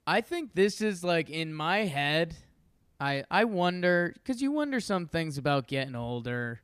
I think this is like in my head. I I wonder cuz you wonder some things about getting older.